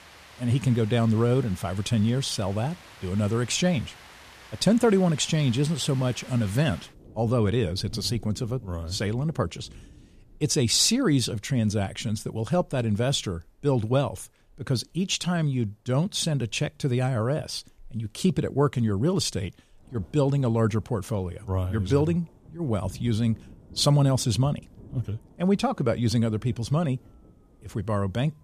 And he can go down the road in five or 10 years, sell that, do another exchange. A 1031 exchange isn't so much an event, although it is. It's a sequence of a right. sale and a purchase. It's a series of transactions that will help that investor build wealth because each time you don't send a check to the IRS and you keep it at work in your real estate, you're building a larger portfolio. Right, you're exactly. building your wealth using someone else's money. Okay. And we talk about using other people's money. If we borrow bank.